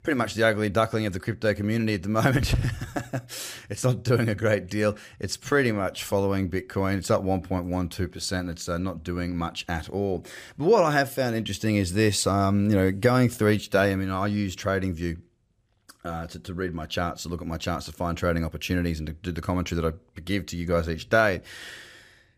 pretty much the ugly duckling of the crypto community at the moment. it's not doing a great deal. It's pretty much following Bitcoin. It's up one point one two percent. It's uh, not doing much at all. But what I have found interesting is this: um, you know, going through each day. I mean, I use TradingView uh, to, to read my charts, to look at my charts, to find trading opportunities, and to do the commentary that I give to you guys each day.